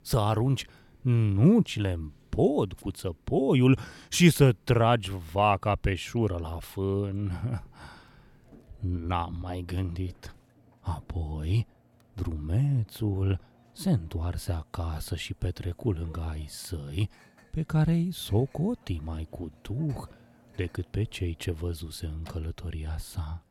să arunci nucile pod cu țăpoiul și să tragi vaca pe șură la fân. N-am mai gândit. Apoi, drumețul se întoarse acasă și petrecul lângă ai săi, pe care îi socoti mai cu duh decât pe cei ce văzuse în călătoria sa.